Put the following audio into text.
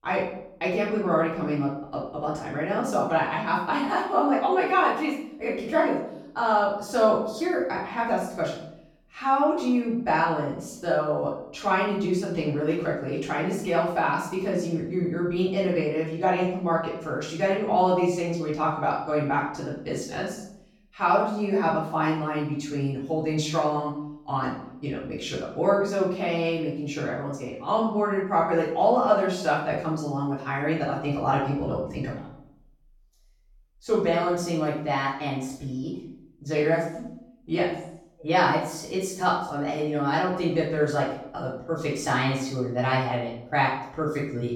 I. I can't believe we're already coming up, up up on time right now. So, but I, I have, I have, I'm like, oh my god, jeez, I got to keep track of this. Uh, so here, I have to ask this question: How do you balance though trying to do something really quickly, trying to scale fast because you, you you're being innovative? You got to get the market first. You got to do all of these things where we talk about going back to the business. How do you have a fine line between holding strong on? you know, make sure the org's okay, making sure everyone's getting onboarded properly, like all the other stuff that comes along with hiring that I think a lot of people don't think about. So balancing like that and speed, is that yes. your answer? Yes. Yeah, it's, it's tough. You know, I don't think that there's like a perfect science to it that I have it cracked perfectly.